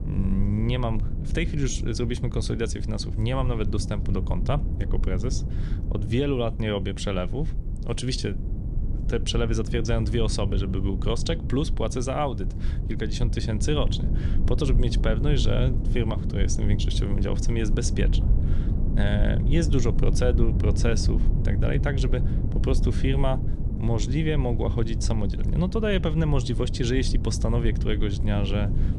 nie mam, w tej chwili już zrobiliśmy konsolidację finansów, nie mam nawet dostępu do konta jako prezes. Od wielu lat nie robię przelewów, oczywiście. Te przelewy zatwierdzają dwie osoby, żeby był kroszek plus płacę za audyt kilkadziesiąt tysięcy rocznie. Po to, żeby mieć pewność, że firma, w której jestem większościowym udziałowcem, jest bezpieczna. Jest dużo procedur, procesów i tak dalej, tak żeby po prostu firma możliwie mogła chodzić samodzielnie. No to daje pewne możliwości, że jeśli postanowię któregoś dnia, że